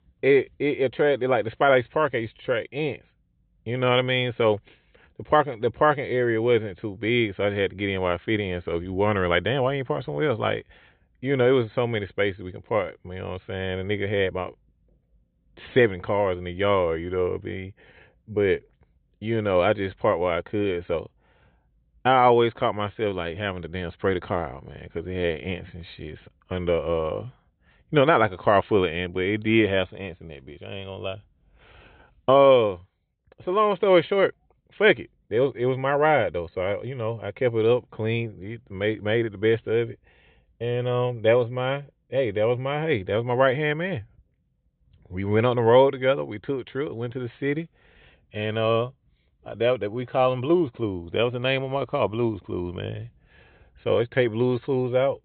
it attracted it, it it like the used like to park, I used to attract ants. You know what I mean? So the parking the parking area wasn't too big, so I had to get in while I fit in. So if you wondering, like, damn, why ain't you park somewhere else? Like, you know, it was so many spaces we can park, you know what I'm saying. The nigga had about seven cars in the yard, you know what I mean? But you know, I just parked where I could, so I always caught myself like having to damn spray the car out, man, because it had ants and shit under uh, you know, not like a car full of ants, but it did have some ants in that bitch. I ain't gonna lie. Oh, uh, so long story short. Fuck it, it was, it was my ride though, so I, you know, I kept it up, clean, made made it the best of it, and um, that was my hey, that was my hey, that was my right hand man. We went on the road together. We took a trip. Went to the city. And uh that, that we call them blues clues. That was the name of my car, blues clues, man. So it's take blues clues out